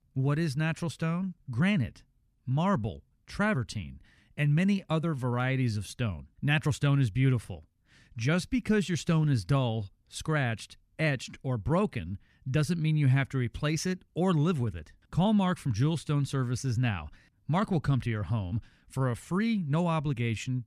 What is natural stone? Granite, marble, travertine, and many other varieties of stone. Natural stone is beautiful. Just because your stone is dull, scratched, etched, or broken doesn't mean you have to replace it or live with it. Call Mark from Jewel Stone Services now. Mark will come to your home for a free, no obligation